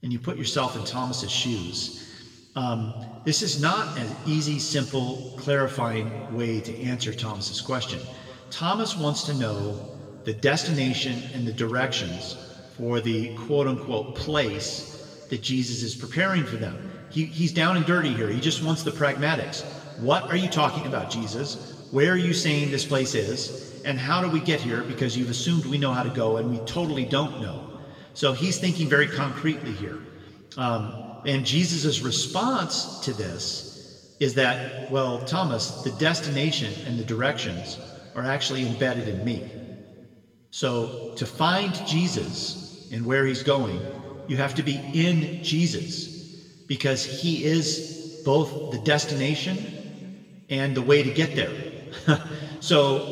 and you put yourself in Thomas's shoes, um, this is not an easy, simple, clarifying way to answer Thomas's question. Thomas wants to know the destination and the directions for the quote- unquote, "place that Jesus is preparing for them. He, he's down and dirty here. He just wants the pragmatics. What are you talking about, Jesus? Where are you saying this place is? And how do we get here? Because you've assumed we know how to go and we totally don't know. So he's thinking very concretely here. Um, and Jesus' response to this is that, well, Thomas, the destination and the directions are actually embedded in me. So to find Jesus and where he's going, you have to be in Jesus because he is both the destination and the way to get there. so